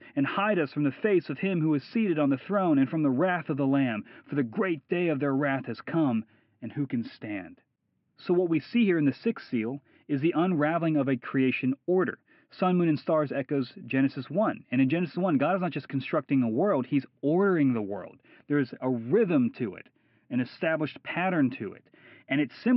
and hide us from the face of him who is seated on the throne and from the wrath of the Lamb, for the great day of their wrath has come, and who can stand? So, what we see here in the sixth seal is the unraveling of a creation order sun moon and stars echoes genesis 1 and in genesis 1 god is not just constructing a world he's ordering the world there's a rhythm to it an established pattern to it and it